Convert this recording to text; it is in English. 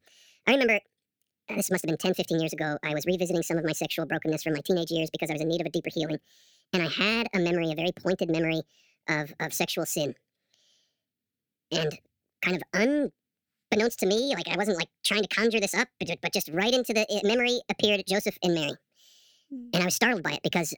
i remember uh, this must have been 10 15 years ago i was revisiting some of my sexual brokenness from my teenage years because i was in need of a deeper healing and i had a memory a very pointed memory of of sexual sin and kind of unbeknownst to me like i wasn't like trying to conjure this up but, but just right into the memory appeared joseph and mary and I was startled by it because